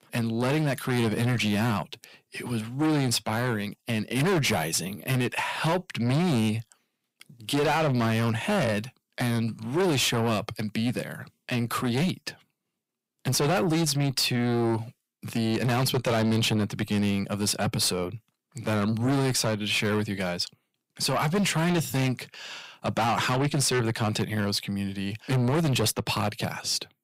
and letting that creative energy out, it was really inspiring and energizing. And it helped me. Get out of my own head and really show up and be there and create. And so that leads me to the announcement that I mentioned at the beginning of this episode that I'm really excited to share with you guys. So I've been trying to think about how we can serve the content heroes community in more than just the podcast